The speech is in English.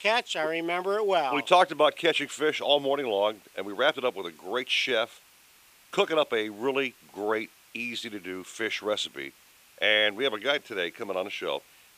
catch i remember it well we talked about catching fish all morning long and we wrapped it up with a great chef cooking up a really great easy to do fish recipe and we have a guy today coming on the show